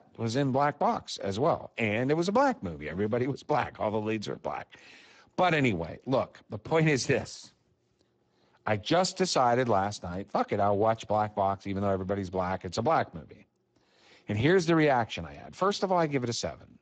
was in Black Box as well, and it was a black movie. Everybody was black. All the leads are black. But anyway, look. The point is this. I just decided last night, fuck it, I'll watch Black Box, even though everybody's black. It's a black movie. And here's the reaction I had. First of all, I give it a seven.